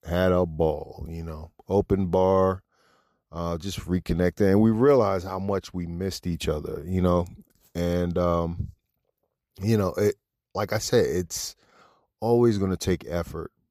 had a ball you know open bar uh, just reconnecting and we realized how much we missed each other you know and um, you know it like i said it's always going to take effort